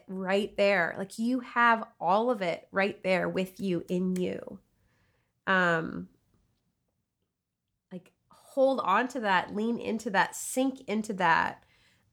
right there like you have all of it right there with you in you um like hold on to that lean into that sink into that